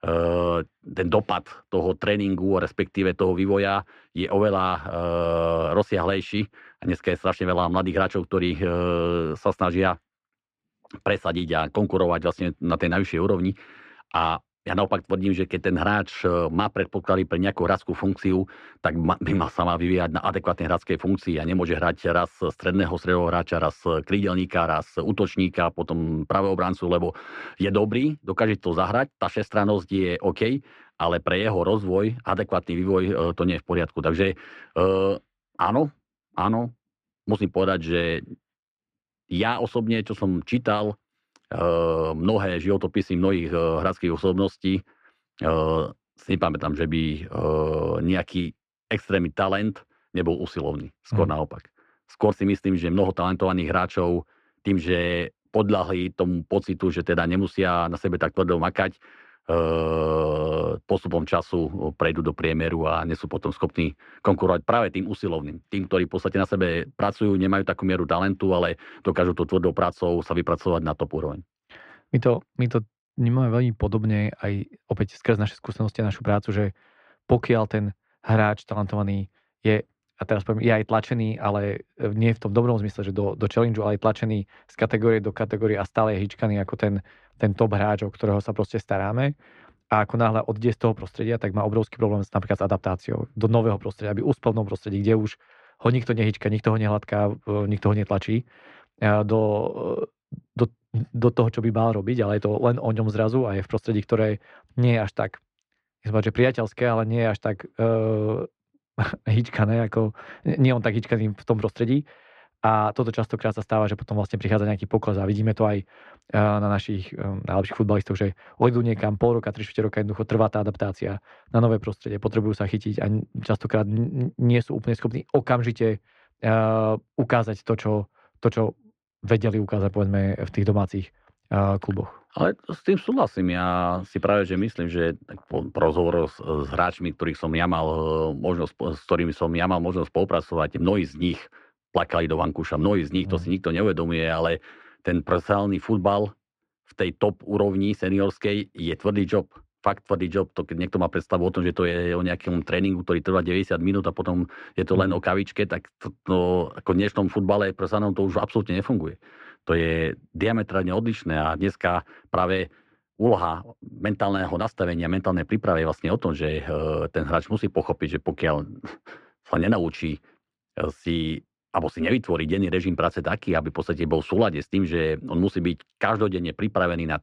ten dopad toho tréningu respektíve toho vývoja je oveľa rozsiahlejší. A dneska je strašne veľa mladých hráčov, ktorí sa snažia presadiť a konkurovať vlastne na tej najvyššej úrovni. A ja naopak tvrdím, že keď ten hráč má predpoklady pre nejakú hradskú funkciu, tak by mal sa má vyvíjať na adekvátnej hráčskej funkcii a nemôže hrať raz stredného stredového hráča, raz krídelníka, raz útočníka, potom pravého brancu, lebo je dobrý, dokáže to zahrať, tá šestranosť je OK, ale pre jeho rozvoj, adekvátny vývoj, to nie je v poriadku. Takže uh, áno, áno, musím povedať, že ja osobne, čo som čítal, Uh, mnohé životopisy mnohých uh, hradských osobností uh, si tam, že by uh, nejaký extrémny talent nebol usilovný, skôr mm. naopak. Skôr si myslím, že mnoho talentovaných hráčov tým, že podľahli tomu pocitu, že teda nemusia na sebe tak tvrdo makať, postupom času prejdú do priemeru a nie sú potom schopní konkurovať práve tým usilovným. Tým, ktorí v podstate na sebe pracujú, nemajú takú mieru talentu, ale dokážu to tvrdou prácou sa vypracovať na top úroveň. My to, my to nemáme veľmi podobne aj opäť skres naše skúsenosti a našu prácu, že pokiaľ ten hráč talentovaný je a teraz poviem, ja je aj tlačený, ale nie v tom dobrom zmysle, že do, do challenge, ale aj tlačený z kategórie do kategórie a stále je hyčkaný ako ten, ten top hráč, o ktorého sa proste staráme. A ako náhle odjde z toho prostredia, tak má obrovský problém napríklad s adaptáciou do nového prostredia, aby úspel v prostredí, kde už ho nikto nehyčka, nikto ho nehladká, nikto ho netlačí a do, do, do, toho, čo by mal robiť, ale je to len o ňom zrazu a je v prostredí, ktoré nie je až tak, neviem, že priateľské, ale nie je až tak e- hýčkané, nie on tak hýčkaný v tom prostredí. A toto častokrát sa stáva, že potom vlastne prichádza nejaký pokles a vidíme to aj na našich najlepších futbalistoch, že odjú niekam pol roka, tri roka, jednoducho trvá tá adaptácia na nové prostredie, potrebujú sa chytiť a častokrát nie sú úplne schopní okamžite ukázať to, čo, to, čo vedeli ukázať, povedzme, v tých domácich kluboch. Ale s tým súhlasím. Ja si práve, že myslím, že po rozhovor s, s hráčmi, ktorých som ja mal možnosť, s ktorými som ja mal možnosť spolupracovať, mnohí z nich plakali do Vankúša, mnohí z nich, to si nikto neuvedomuje, ale ten profesionálny futbal v tej top úrovni seniorskej je tvrdý job. Fakt tvrdý job, to keď niekto má predstavu o tom, že to je o nejakom tréningu, ktorý trvá 90 minút a potom je to len o kavičke, tak to, ako v dnešnom futbale profesionálnom to už absolútne nefunguje to je diametrálne odlišné a dnes práve úloha mentálneho nastavenia, mentálnej príprave je vlastne o tom, že ten hráč musí pochopiť, že pokiaľ sa nenaučí si alebo si nevytvorí denný režim práce taký, aby v podstate bol v súlade s tým, že on musí byť každodenne pripravený na